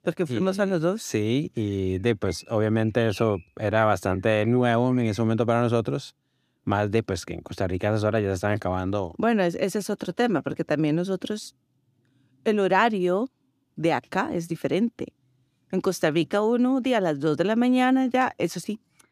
porque fuimos y, a los dos. Sí, y de pues, obviamente, eso era bastante nuevo en ese momento para nosotros. Más de pues que en Costa Rica a esas horas ya se están acabando. Bueno, ese es otro tema, porque también nosotros el horario de acá es diferente. En Costa Rica uno día a las 2 de la mañana, ya, eso sí,